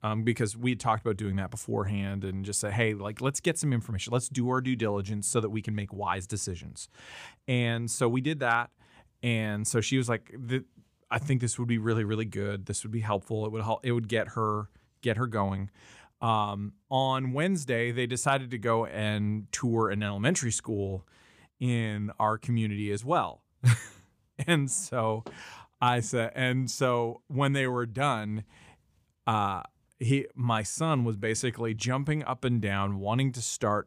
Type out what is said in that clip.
um because we had talked about doing that beforehand and just say hey like let's get some information let's do our due diligence so that we can make wise decisions and so we did that and so she was like the, I think this would be really really good this would be helpful it would help, it would get her get her going um, on Wednesday, they decided to go and tour an elementary school in our community as well. and so I said, and so when they were done, uh, he, my son, was basically jumping up and down, wanting to start